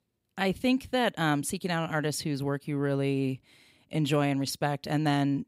I think that um seeking out an artist whose work you really Enjoy and respect, and then